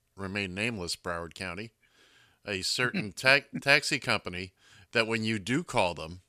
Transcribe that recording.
remain nameless, Broward County. A certain ta- taxi company that when you do call them